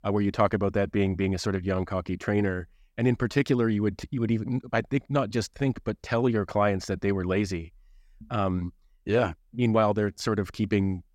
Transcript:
uh, where you talk about that being being a sort of young cocky trainer, and in particular, you would you would even I think not just think but tell your clients that they were lazy. Um, yeah. Meanwhile, they're sort of keeping